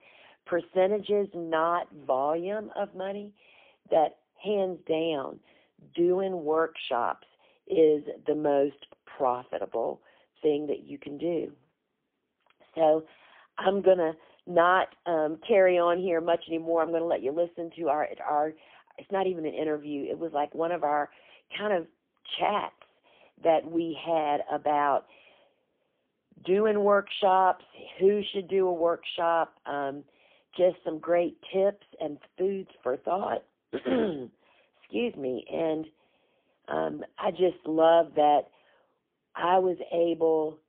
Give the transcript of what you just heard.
percentages, not volume of money, that. Hands down, doing workshops is the most profitable thing that you can do. So, I'm gonna not um, carry on here much anymore. I'm gonna let you listen to our, our, it's not even an interview, it was like one of our kind of chats that we had about doing workshops, who should do a workshop, um, just some great tips and foods for thought. Excuse me. And um, I just love that I was able